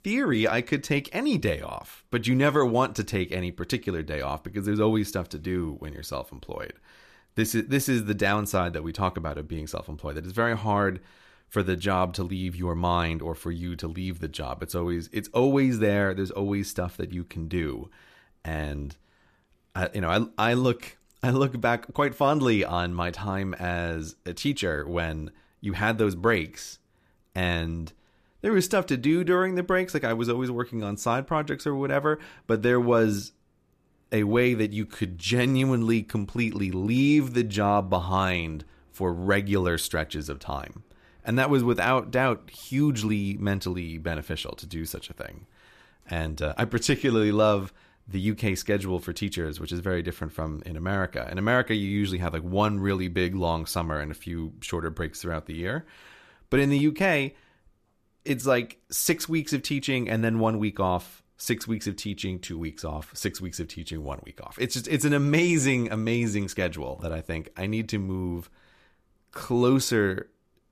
theory I could take any day off, but you never want to take any particular day off because there's always stuff to do when you're self-employed. This is this is the downside that we talk about of being self-employed that it's very hard for the job to leave your mind or for you to leave the job. It's always it's always there. There's always stuff that you can do. And uh, you know, I, I look I look back quite fondly on my time as a teacher when you had those breaks, and there was stuff to do during the breaks. Like I was always working on side projects or whatever, but there was a way that you could genuinely completely leave the job behind for regular stretches of time, and that was without doubt hugely mentally beneficial to do such a thing. And uh, I particularly love the uk schedule for teachers which is very different from in america in america you usually have like one really big long summer and a few shorter breaks throughout the year but in the uk it's like six weeks of teaching and then one week off six weeks of teaching two weeks off six weeks of teaching one week off it's just it's an amazing amazing schedule that i think i need to move closer